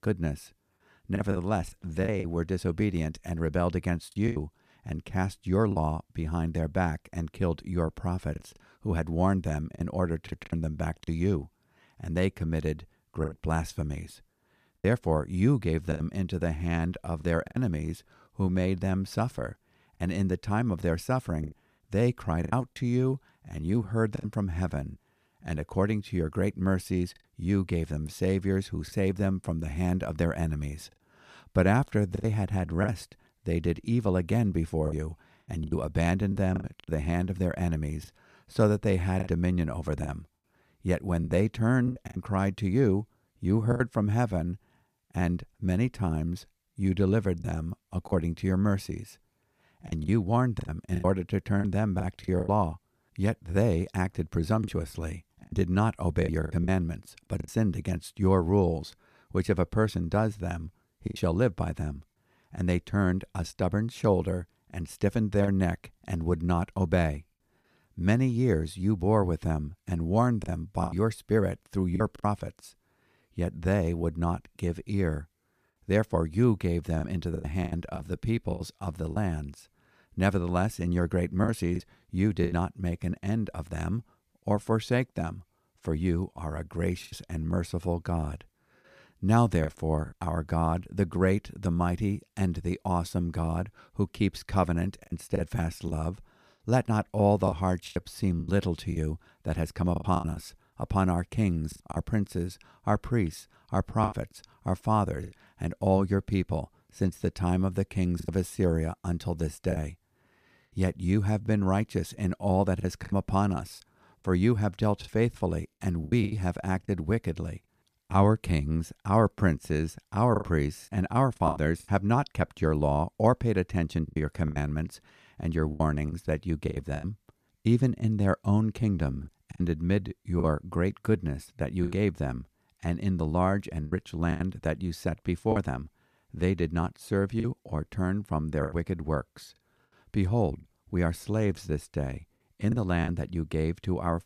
goodness. Nevertheless, they were disobedient, and rebelled against you, and cast your law behind their back, and killed your prophets, who had warned them, in order to turn them back to you. And they committed great blasphemies. Therefore, you gave them into the hand of their enemies, who made them suffer and in the time of their suffering, they cried out to you, and you heard them from heaven, and according to your great mercies, you gave them Saviors who saved them from the hand of their enemies. But after they had had rest, they did evil again before you, and you abandoned them to the hand of their enemies, so that they had dominion over them. Yet when they turned and cried to you, you heard from heaven, and many times you delivered them according to your mercies. And you warned them in order to turn them back to your law. Yet they acted presumptuously, and did not obey your commandments, but sinned against your rules, which if a person does them, he shall live by them. And they turned a stubborn shoulder, and stiffened their neck, and would not obey. Many years you bore with them, and warned them by your spirit through your prophets. Yet they would not give ear therefore you gave them into the hand of the peoples of the lands nevertheless in your great mercies you did not make an end of them or forsake them for you are a gracious and merciful god. now therefore our god the great the mighty and the awesome god who keeps covenant and steadfast love let not all the hardships seem little to you that has come upon us. Upon our kings, our princes, our priests, our prophets, our fathers, and all your people, since the time of the kings of Assyria until this day. Yet you have been righteous in all that has come upon us, for you have dealt faithfully, and we have acted wickedly. Our kings, our princes, our priests, and our fathers have not kept your law, or paid attention to your commandments, and your warnings that you gave them. Even in their own kingdom, and amid your great goodness that you gave them, and in the large and rich land that you set before them, they did not serve you or turn from their wicked works. Behold, we are slaves this day, in the land that you gave to our